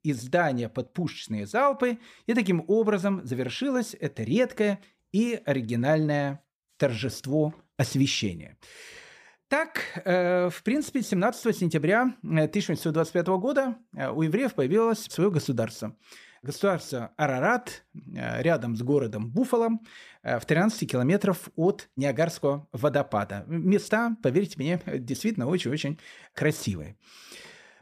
из здания под пушечные залпы, и таким образом завершилось это редкое и оригинальное торжество освящения. Так, в принципе, 17 сентября 1825 года у евреев появилось свое государство. Государство Арарат, рядом с городом Буфалом, в 13 километров от Ниагарского водопада. Места, поверьте мне, действительно очень-очень красивые.